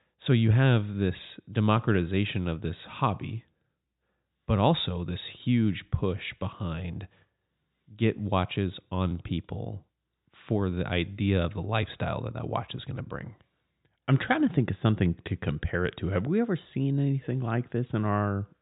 so you have this democratization of this hobby, but also this huge push behind get watches on people for the idea of the lifestyle that that watch is going to bring. I'm trying to think of something to compare it to. Have we ever seen anything like this in our